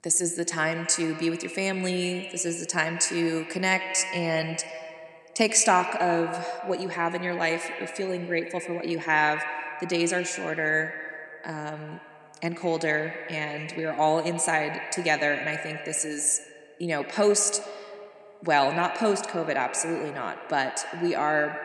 this is the time to be with your family. This is the time to connect and take stock of what you have in your life, of feeling grateful for what you have. The days are shorter um, and colder, and we are all inside together. And I think this is, you know, post, well, not post COVID, absolutely not, but we are